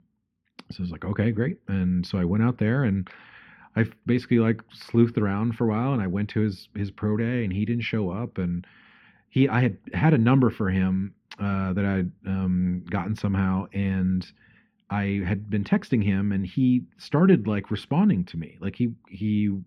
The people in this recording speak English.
so I was like, "Okay, great." And so I went out there, and I basically like sleuthed around for a while, and I went to his his pro day, and he didn't show up, and he I had had a number for him. Uh, that I'd um, gotten somehow and I had been texting him and he started like responding to me like he he